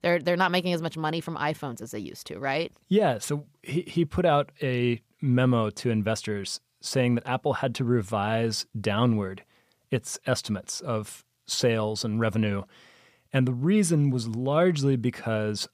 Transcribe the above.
they're they're not making as much money from iPhones as they used to, right? Yeah, so he he put out a memo to investors saying that apple had to revise downward its estimates of sales and revenue and the reason was largely because